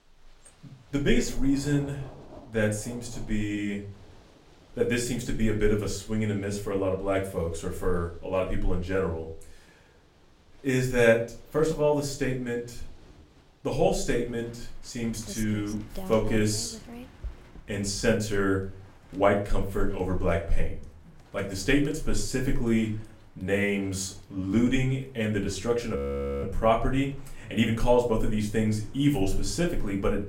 the biggest reason that seems to be that this seems to be a bit of a swing and a miss for a lot of black folks or for a lot of people in general, is that first of all, the statement, the whole statement seems to focus and center white comfort over black pain. Like the statement specifically names looting and the destruction of property and even calls both of these things evil specifically, but it